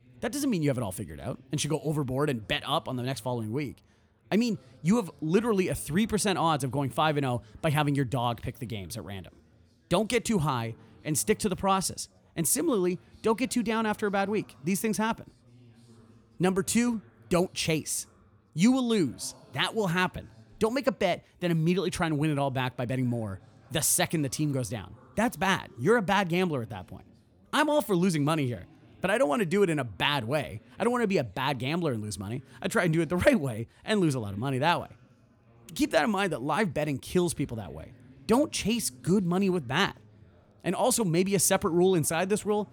that doesn't mean you have it all figured out and should go overboard and bet up on the next following week. I mean, you have literally a 3% odds of going 5 0 by having your dog pick the games at random. Don't get too high and stick to the process. And similarly, don't get too down after a bad week. These things happen. Number two, don't chase. You will lose. That will happen. Don't make a bet, then immediately try and win it all back by betting more the second the team goes down. That's bad. You're a bad gambler at that point. I'm all for losing money here. But I don't want to do it in a bad way. I don't want to be a bad gambler and lose money. I try and do it the right way and lose a lot of money that way. Keep that in mind that live betting kills people that way. Don't chase good money with that. And also, maybe a separate rule inside this rule